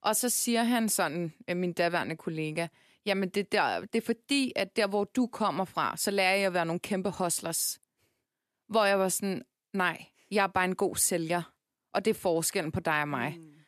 Og så siger han sådan, øh, min daværende kollega, jamen det, der, det er fordi, at der hvor du kommer fra, så lærer jeg at være nogle kæmpe hustlers. Hvor jeg var sådan, nej, jeg er bare en god sælger. Og det er forskellen på dig og mig.